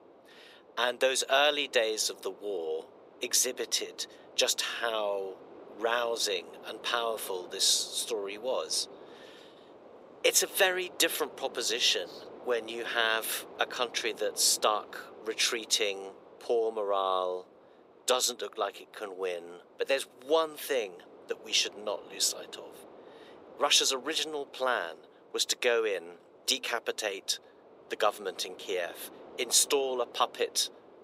and those early days of the war exhibited just how rousing and powerful this story was it's a very different proposition when you have a country that's stuck, retreating, poor morale, doesn't look like it can win. But there's one thing that we should not lose sight of. Russia's original plan was to go in, decapitate the government in Kiev, install a puppet